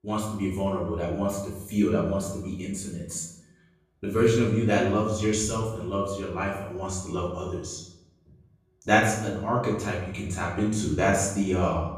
wants to be vulnerable that wants to feel that wants to be intimate the version of you that loves yourself and loves your life and wants to love others. That's an archetype you can tap into that's the um,